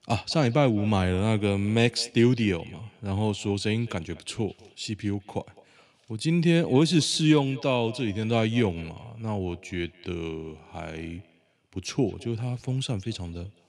啊，上礼拜五买了那个 Mac Studio 嘛，然后说声音感觉不错，CPU 快。我今天我是试用到这几天都在用嘛，那我觉得还不错，就是它风扇非常的